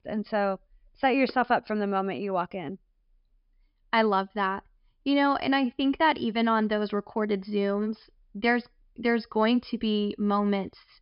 and so, set yourself up from the moment you walk in. I love that. You know, and I think that even on those recorded zooms, there's there's going to be moments